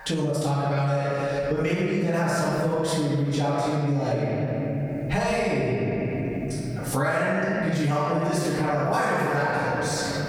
to them, let's talk about it. But maybe you then have some folks who would reach out to you and be like, Hey, friend, could you help me with this? And you're kind of like, Well, I didn't know if we we're that close